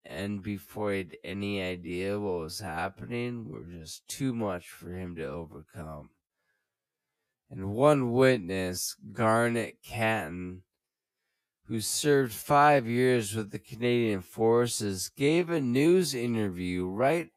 and before he had any idea what was happening were just too much for him to overcome. And one witness, Garnet Canton, who served five years with the Canadian Forces, gave a news interview right